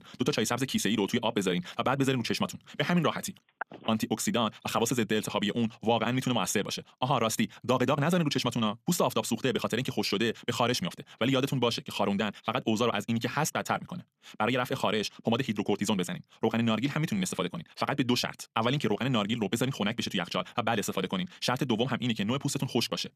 دوتا چای سبز کیسه ای رو توی آب بذارین و بعد بذارین رو چشماتون به همین راحتی آنتی اکسیدان و خواص ضد التهابی اون واقعا میتونه موثر باشه. آها راستی داغ داغ نذارین رو چشماتونا. پوست آفتاب سوخته به خاطر اینکه خوش شده به خارش میافته. ولی یادتون باشه که خاروندن فقط اوضاع رو از اینی که هست بدتر میکنه. برای رفع خارش پماد هیدروکورتیزون بزنین روغن نارگیل هم میتونین استفاده کنین فقط به دو شرط اول اینکه روغن نارگیل رو بذارین خنک بشه تو یخچال و بعد استفاده کنین شرط دوم هم اینه که نوع پوستتون خشک باشه